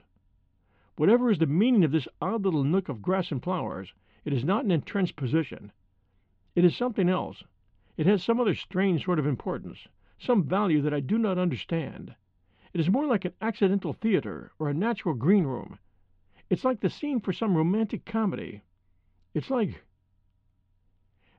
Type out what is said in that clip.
Whatever is the meaning of this odd little nook of grass and flowers? It is not an entrenched position. It is something else. It has some other strange sort of importance, some value that I do not understand. It is more like an accidental theater or a natural green room. It's like the scene for some romantic comedy. It's like.